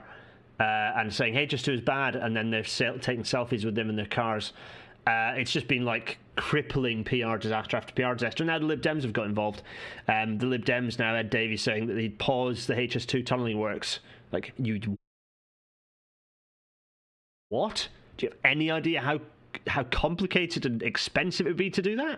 uh, and saying HS2 is bad and then they're taking selfies with them in their cars uh, it's just been like crippling PR disaster after PR disaster now the Lib Dems have got involved um, the Lib Dems now Ed Davey, saying that they'd pause the HS2 tunneling works like you'd what do you have any idea how, how complicated and expensive it would be to do